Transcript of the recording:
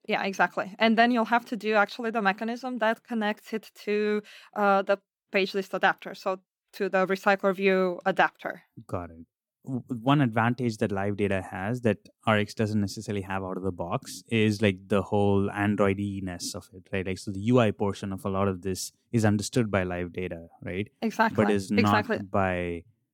yeah, exactly. And then you'll have to do actually the mechanism that connects it to uh, the page list adapter. So to the recycler view adapter. Got it. One advantage that Live Data has that Rx doesn't necessarily have out of the box is like the whole Androidiness of it, right? Like so, the UI portion of a lot of this is understood by Live Data, right? Exactly. But is not exactly. by